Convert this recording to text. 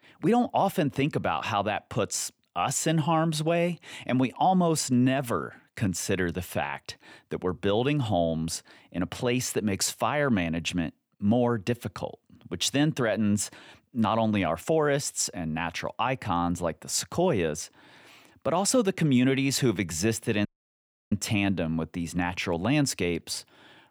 We don't often think about how that puts us in harm's way, and we almost never consider the fact that we're building homes in a place that makes fire management more difficult which then threatens not only our forests and natural icons like the sequoias but also the communities who've existed in tandem with these natural landscapes